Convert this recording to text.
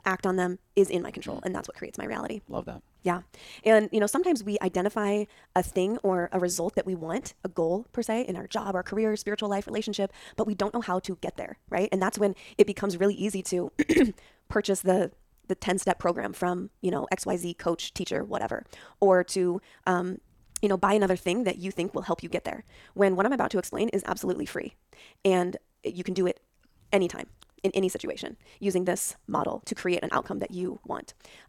act on them is in my control and that's what creates my reality. Love that. Yeah. And, you know, sometimes we identify a thing or a result that we want, a goal per se, in our job, our career, spiritual life, relationship, but we don't know how to get there. Right. And that's when it becomes really easy to purchase the the ten step program from, you know, XYZ coach, teacher, whatever. Or to um you know, buy another thing that you think will help you get there, when what I'm about to explain is absolutely free, and you can do it anytime, in any situation, using this model to create an outcome that you want.